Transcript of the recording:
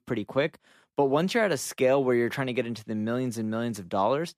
pretty quick. But once you're at a scale where you're trying to get into the millions and millions of dollars,